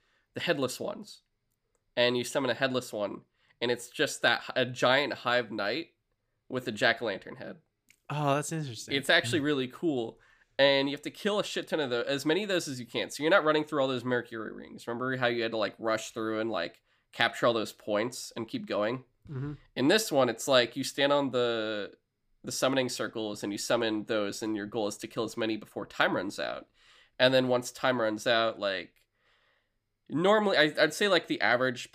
the headless ones and you summon a headless one and it's just that a giant hive knight with a jack o' lantern head. Oh, that's interesting. It's actually really cool, and you have to kill a shit ton of those, as many of those as you can. So you're not running through all those Mercury rings. Remember how you had to like rush through and like capture all those points and keep going. Mm-hmm. In this one, it's like you stand on the the summoning circles and you summon those, and your goal is to kill as many before time runs out. And then once time runs out, like. Normally, I would say like the average